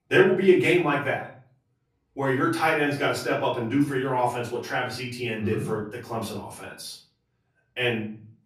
There will be a game like that where your tight ends got to step up and do for your offense what Travis Etienne mm-hmm. did for the Clemson offense. And